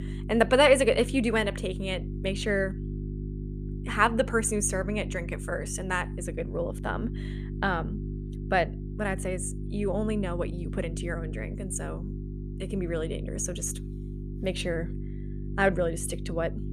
And that, but that is a good, if you do end up taking it, make sure, have the person who's serving it drink it first and that is a good rule of thumb um, but what i'd say is you only know what you put into your own drink and so it can be really dangerous so just make sure i would really just stick to what